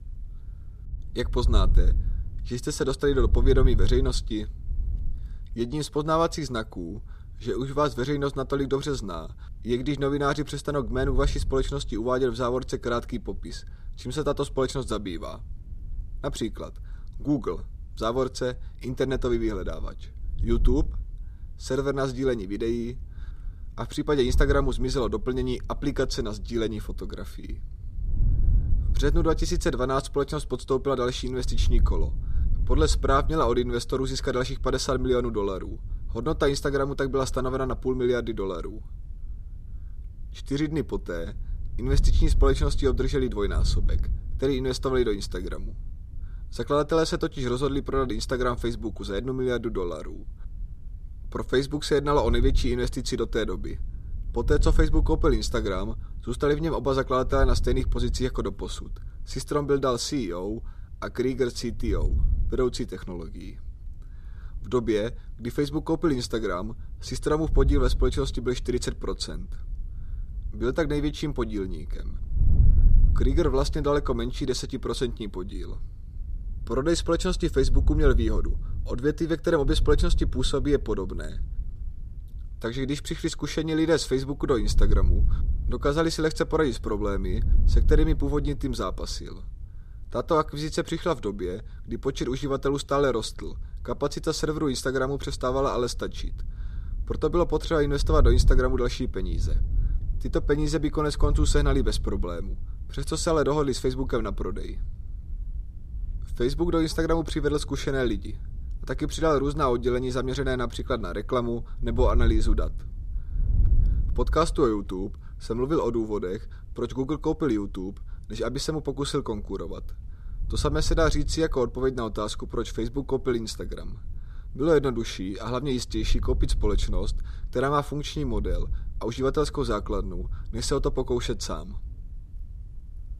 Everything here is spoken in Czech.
Jak poznáte, že jste se dostali do povědomí veřejnosti? Jedním z poznávacích znaků, že už vás veřejnost natolik dobře zná, je když novináři přestanou k jménu vaší společnosti uvádět v závorce krátký popis, Čím se tato společnost zabývá. Například Google, v závorce internetový vyhledávač, YouTube, server na sdílení videí a v případě Instagramu zmizelo doplnění aplikace na sdílení fotografií. V březnu 2012 společnost podstoupila další investiční kolo. Podle zpráv měla od investorů získat dalších 50 milionů dolarů. Hodnota Instagramu tak byla stanovena na půl miliardy dolarů. Čtyři dny poté investiční společnosti obdrželi dvojnásobek, který investovali do Instagramu. Zakladatelé se totiž rozhodli prodat Instagram Facebooku za 1 miliardu dolarů. Pro Facebook se jednalo o největší investici do té doby. Poté, co Facebook koupil Instagram, zůstali v něm oba zakladatelé na stejných pozicích jako do posud. Systrom byl dal CEO a Krieger CTO, vedoucí technologií. V době, kdy Facebook koupil Instagram, systromův podíl ve společnosti byl 40% byl tak největším podílníkem. Krieger vlastně daleko menší desetiprocentní podíl. Prodej společnosti Facebooku měl výhodu. Odvětví, ve kterém obě společnosti působí, je podobné. Takže když přišli zkušení lidé z Facebooku do Instagramu, dokázali si lehce poradit s problémy, se kterými původní tým zápasil. Tato akvizice přichla v době, kdy počet uživatelů stále rostl, kapacita serveru Instagramu přestávala ale stačit. Proto bylo potřeba investovat do Instagramu další peníze. Tyto peníze by konec konců sehnali bez problémů, přesto se ale dohodli s Facebookem na prodej. Facebook do Instagramu přivedl zkušené lidi a taky přidal různá oddělení zaměřené například na reklamu nebo analýzu dat. V podcastu o YouTube se mluvil o důvodech, proč Google koupil YouTube, než aby se mu pokusil konkurovat. To samé se dá říct si jako odpověď na otázku, proč Facebook koupil Instagram. Bylo jednodušší a hlavně jistější koupit společnost, která má funkční model. A uživatelskou základnu, než se o to pokoušet sám.